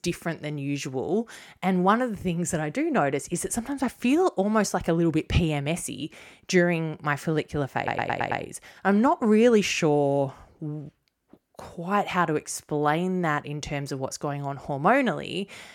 different than usual and one of the things that i do notice is that sometimes i feel almost like a little bit pmsy during my follicular phase i'm not really sure w- quite how to explain that in terms of what's going on hormonally